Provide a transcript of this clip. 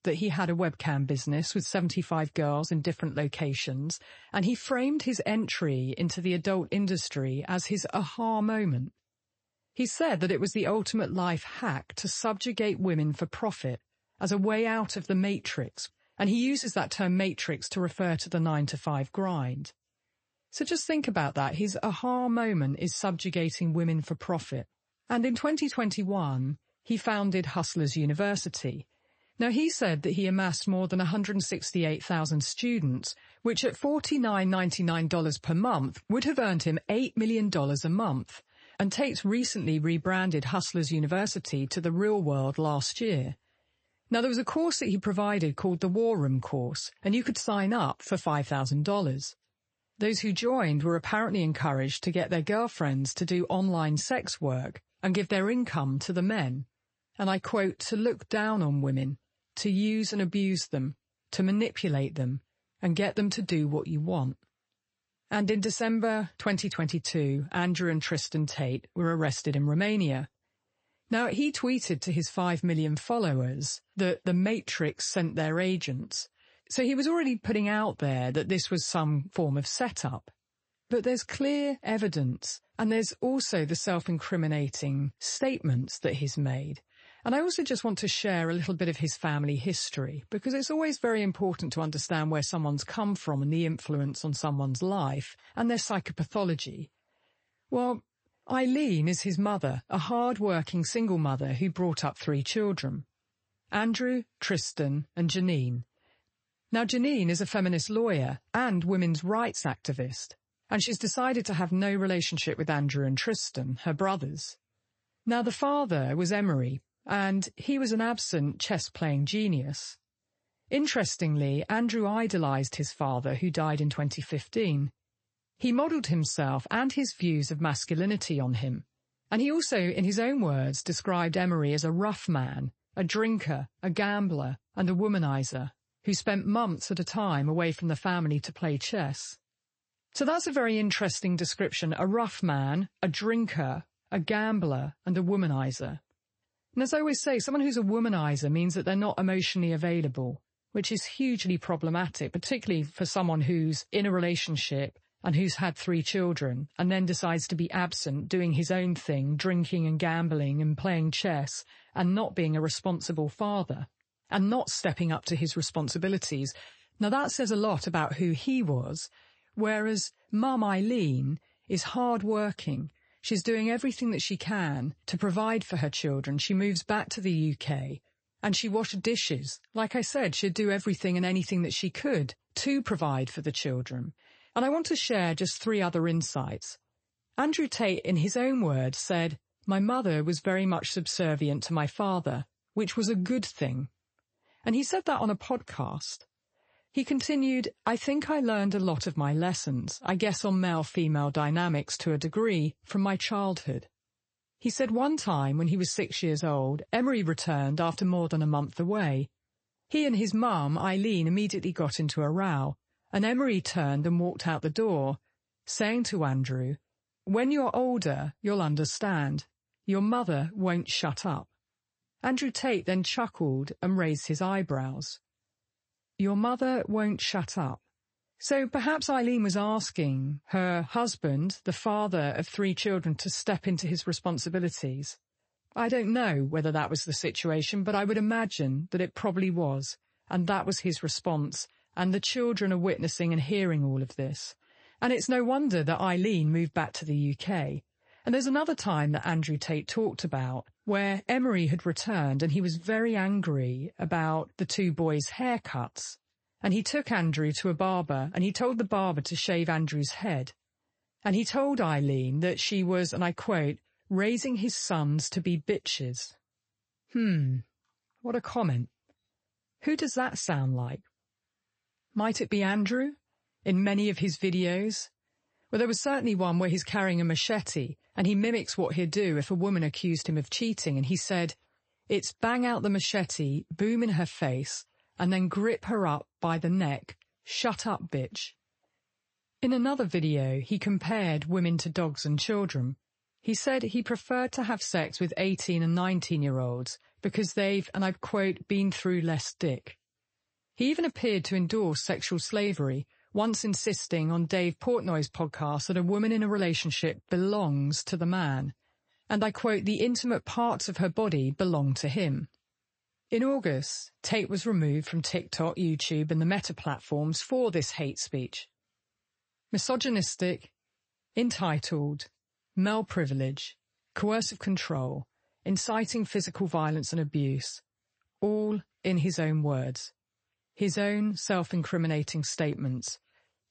that he had a webcam business with 75 girls in different locations. And he framed his entry into the adult industry as his aha moment. He said that it was the ultimate life hack to subjugate women for profit as a way out of the matrix. And he uses that term matrix to refer to the nine to five grind. So just think about that. His aha moment is subjugating women for profit. And in 2021, he founded Hustlers University. Now, he said that he amassed more than 168,000 students, which at $49.99 per month would have earned him $8 million a month, and Tate's recently rebranded Hustlers University to the real world last year. Now, there was a course that he provided called the War Room Course, and you could sign up for $5,000. Those who joined were apparently encouraged to get their girlfriends to do online sex work and give their income to the men. And I quote, to look down on women. To use and abuse them, to manipulate them, and get them to do what you want. And in December 2022, Andrew and Tristan Tate were arrested in Romania. Now, he tweeted to his 5 million followers that the Matrix sent their agents, so he was already putting out there that this was some form of setup. But there's clear evidence. And there's also the self incriminating statements that he's made. And I also just want to share a little bit of his family history, because it's always very important to understand where someone's come from and the influence on someone's life and their psychopathology. Well, Eileen is his mother, a hard working single mother who brought up three children Andrew, Tristan, and Janine. Now, Janine is a feminist lawyer and women's rights activist. And she's decided to have no relationship with Andrew and Tristan, her brothers. Now, the father was Emery, and he was an absent chess playing genius. Interestingly, Andrew idolised his father, who died in 2015. He modelled himself and his views of masculinity on him, and he also, in his own words, described Emery as a rough man, a drinker, a gambler, and a womaniser, who spent months at a time away from the family to play chess. So, that's a very interesting description a rough man, a drinker, a gambler, and a womaniser. And as I always say, someone who's a womaniser means that they're not emotionally available, which is hugely problematic, particularly for someone who's in a relationship and who's had three children and then decides to be absent, doing his own thing, drinking and gambling and playing chess and not being a responsible father and not stepping up to his responsibilities. Now, that says a lot about who he was whereas mum eileen is hardworking she's doing everything that she can to provide for her children she moves back to the uk and she washes dishes like i said she'd do everything and anything that she could to provide for the children and i want to share just three other insights andrew tate in his own words said my mother was very much subservient to my father which was a good thing and he said that on a podcast he continued i think i learned a lot of my lessons i guess on male female dynamics to a degree from my childhood he said one time when he was six years old emery returned after more than a month away he and his mom eileen immediately got into a row and emery turned and walked out the door saying to andrew when you're older you'll understand your mother won't shut up andrew tate then chuckled and raised his eyebrows Your mother won't shut up. So perhaps Eileen was asking her husband, the father of three children, to step into his responsibilities. I don't know whether that was the situation, but I would imagine that it probably was. And that was his response. And the children are witnessing and hearing all of this. And it's no wonder that Eileen moved back to the UK. And there's another time that Andrew Tate talked about where Emery had returned and he was very angry about the two boys' haircuts. And he took Andrew to a barber and he told the barber to shave Andrew's head. And he told Eileen that she was, and I quote, raising his sons to be bitches. Hmm, what a comment. Who does that sound like? Might it be Andrew? In many of his videos, but well, there was certainly one where he's carrying a machete and he mimics what he'd do if a woman accused him of cheating and he said, "It's bang out the machete, boom in her face, and then grip her up by the neck. Shut up, bitch." In another video, he compared women to dogs and children. He said he preferred to have sex with 18 and 19-year-olds because they've and I quote, been through less dick. He even appeared to endorse sexual slavery. Once insisting on Dave Portnoy's podcast that a woman in a relationship belongs to the man, and I quote, the intimate parts of her body belong to him. In August, Tate was removed from TikTok, YouTube, and the meta platforms for this hate speech misogynistic, entitled, male privilege, coercive control, inciting physical violence and abuse, all in his own words, his own self incriminating statements.